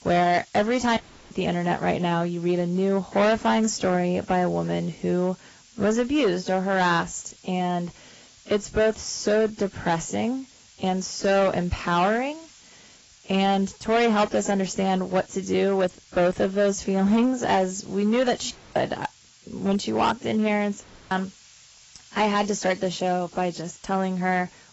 where every time at the internet right now, you read a new horrifying story by a woman who was abused or harassed. And it's both so depressing and so empowering. And Tori helped us understand what to do with both of those feelings as we knew that she would. When she walked in here and sat down, I had to start the show by just telling her